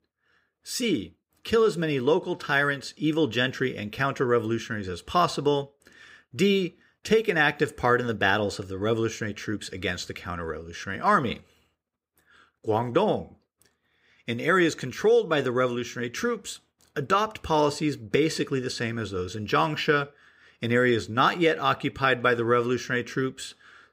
C. Kill as many local tyrants, evil gentry, and counter revolutionaries as possible. D. Take an active part in the battles of the revolutionary troops against the counter revolutionary army. Guangdong. In areas controlled by the revolutionary troops, adopt policies basically the same as those in Jiangsha. In areas not yet occupied by the revolutionary troops,